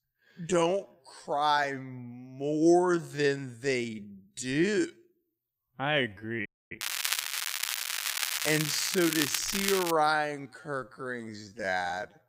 don't cry more than they do. I agree. And so to see Orion Kirkering's dad